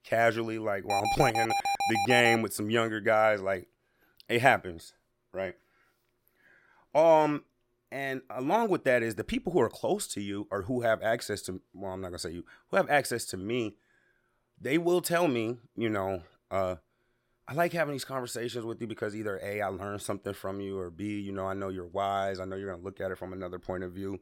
casually, like, while I'm playing the game with some younger guys, like, it happens right um and along with that is the people who are close to you or who have access to well I'm not gonna say you who have access to me, they will tell me you know uh I like having these conversations with you because either a I learned something from you or b you know I know you're wise I know you're gonna look at it from another point of view,